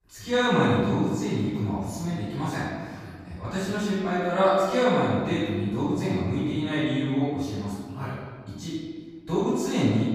付き合う前に動物園に行くのはお勧めできません、はい、私の失敗から付き合う前のデートに動物園が向いていない理由を教えます、はい、1動物園に